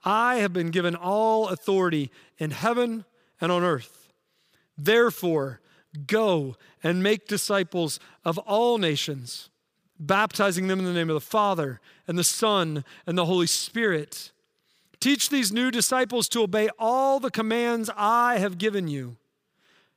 I have been given all authority in heaven and on earth. Therefore, go and make disciples of all nations, baptizing them in the name of the Father and the Son and the Holy Spirit. Teach these new disciples to obey all the commands I have given you.